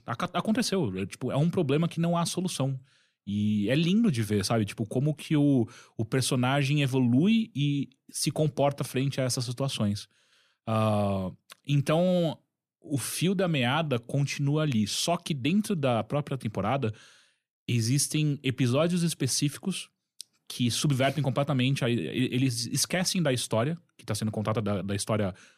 Ac- aconteceu. É, tipo... É um problema que não há solução. E é lindo de ver, sabe? Tipo, como que o, o personagem evolui e se comporta frente a essas situações. Uh, então. O fio da meada continua ali, só que dentro da própria temporada existem episódios específicos que subvertem completamente aí eles esquecem da história que está sendo contada da história